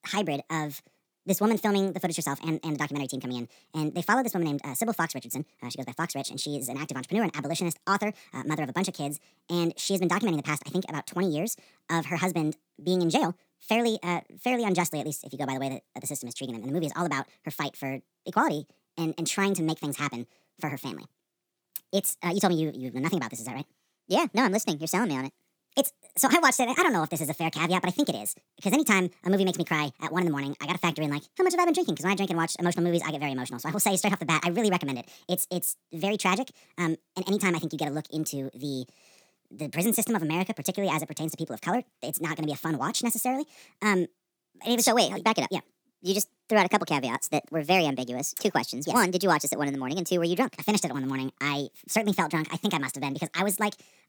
hybrid of this woman filming the footage herself, and and the documentary team coming in, and they follow this woman named uh, Sybil Fox Richardson. Uh, she goes by Fox Rich, and she is an active entrepreneur, an abolitionist, author, uh, mother of a bunch of kids, and she has been documenting the past, I think, about twenty years of her husband being in jail, fairly, uh, fairly unjustly, at least if you go by the way that, that the system is treating them. And the movie is all about her fight for equality and, and trying to make things happen for her family. It's, uh, you told me you, you know, nothing about this. Is that right? Yeah, no, I'm listening. You're selling me on it. It's so I watched it. I don't know if this is a fair caveat, but I think it is because anytime a movie makes me cry at one in the morning, I got a factor in like, how much have I been drinking? Cause when I drink and watch emotional movies, I get very emotional. So I will say straight off the bat, I really recommend it. It's, it's very tragic. Um, and anytime I think you get a look into the the prison system of America, particularly as it pertains to people of color, it's not going to be a fun watch necessarily. Um and it was So wait, just, I, back it up. Yeah, you just threw out a couple caveats that were very ambiguous. Two questions: yes. one, did you watch this at one in the morning? And two, were you drunk? I finished it at one in the morning. I f- certainly felt drunk. I think I must have been because I was like.